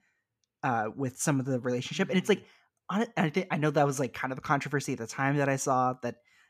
uh with some of the relationship, mm-hmm. and it's like and I think I know that was like kind of a controversy at the time that I saw that